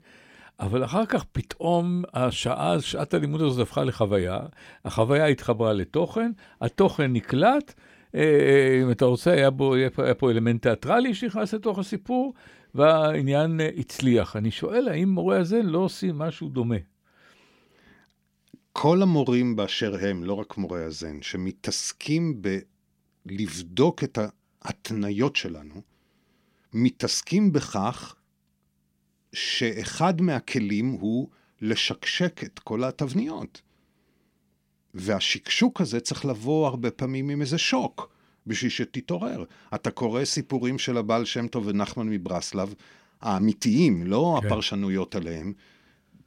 אבל אחר כך פתאום השעה, שעת הלימוד הזאת הפכה לחוויה, החוויה התחברה לתוכן, התוכן נקלט, אם אתה רוצה, היה, בו, היה פה אלמנט תיאטרלי שנכנס לתוך הסיפור, והעניין הצליח. אני שואל, האם מורי אזן לא עושים משהו דומה? כל המורים באשר הם, לא רק מורי הזן, שמתעסקים בלבדוק את ההתניות שלנו, מתעסקים בכך שאחד מהכלים הוא לשקשק את כל התבניות. והשקשוק הזה צריך לבוא הרבה פעמים עם איזה שוק, בשביל שתתעורר. אתה קורא סיפורים של הבעל שם טוב ונחמן מברסלב, האמיתיים, לא כן. הפרשנויות עליהם,